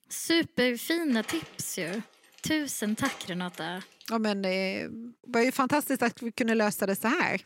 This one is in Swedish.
Superfina tips ju. Tusen tack Renata. Ja, men det var ju fantastiskt att vi kunde lösa det så här.